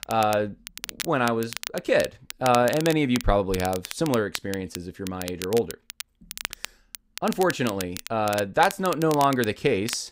Uh, when I was a kid. Uh, and many of you probably have similar experiences if you're my age or older. Unfortunately, uh, that's no, no longer the case,